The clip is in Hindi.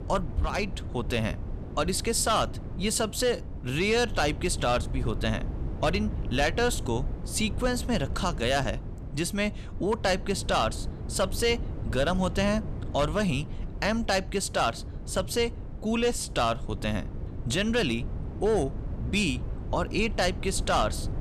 और ब्राइट होते हैं और इसके साथ यह सबसे रेयर टाइप के स्टार्स भी होते हैं और इन लेटर्स को सीक्वेंस में रखा गया है जिसमें ओ टाइप के स्टार्स सबसे गर्म होते हैं और वहीं एम टाइप के स्टार्स सबसे कूले स्टार होते हैं जनरली ओ बी और ए टाइप के स्टार्स